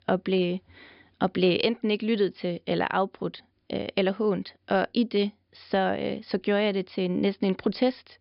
og blev enten ikke lyttet til, eller afbrudt, øh, eller håndt. Og i det så, øh, så gjorde jeg det til næsten en protest